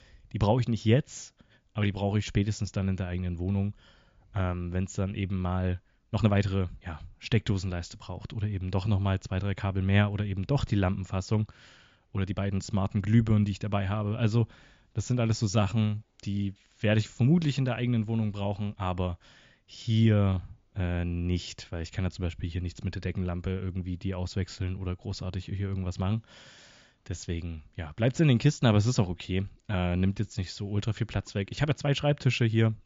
die brauche ich nicht jetzt, aber die brauche ich spätestens dann in der eigenen Wohnung, ähm, wenn es dann eben mal noch eine weitere ja, Steckdosenleiste braucht oder eben doch nochmal zwei, drei Kabel mehr oder eben doch die Lampenfassung. Oder die beiden smarten Glühbirnen, die ich dabei habe. Also, das sind alles so Sachen, die werde ich vermutlich in der eigenen Wohnung brauchen, aber hier äh, nicht. Weil ich kann ja zum Beispiel hier nichts mit der Deckenlampe irgendwie die auswechseln oder großartig hier irgendwas machen. Deswegen, ja, bleibt es in den Kisten, aber es ist auch okay. Äh, nimmt jetzt nicht so ultra viel Platz weg. Ich habe ja zwei Schreibtische hier.